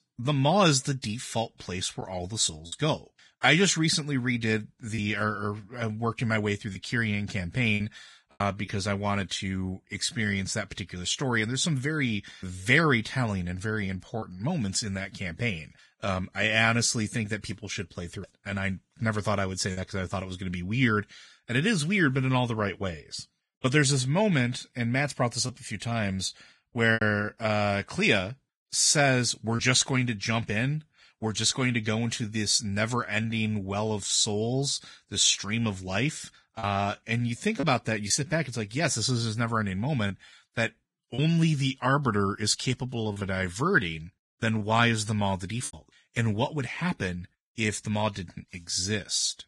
the Maw is the default place where all the souls go. I just recently redid the, or, or, or worked in my way through the Kyrian campaign. Uh, because I wanted to experience that particular story. And there's some very, very telling and very important moments in that campaign. Um, I honestly think that people should play through it. And I never thought I would say that because I thought it was going to be weird. And it is weird, but in all the right ways. But there's this moment, and Matt's brought this up a few times, where uh, Clea says, We're just going to jump in, we're just going to go into this never ending well of souls, this stream of life. Uh and you think about that, you sit back, it's like, yes, this is his never-ending moment that only the arbiter is capable of a diverting, then why is the maw the default? And what would happen if the maw didn't exist?